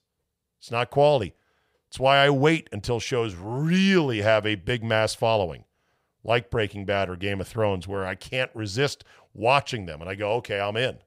not quality it's why i wait until shows really have a big mass following like breaking bad or game of thrones where i can't resist watching them and i go okay i'm in